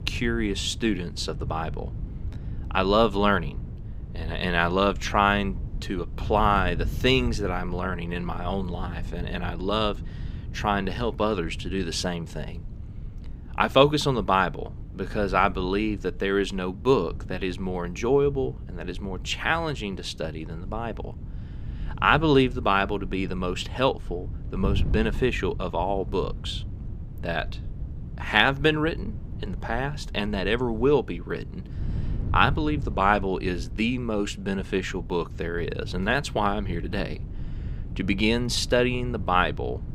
curious students of the Bible. I love learning, and, and I love trying to apply the things that I'm learning in my own life, and, and I love trying to help others to do the same thing. I focus on the Bible because I believe that there is no book that is more enjoyable and that is more challenging to study than the Bible. I believe the Bible to be the most helpful. The most beneficial of all books that have been written in the past and that ever will be written. I believe the Bible is the most beneficial book there is. And that's why I'm here today, to begin studying the Bible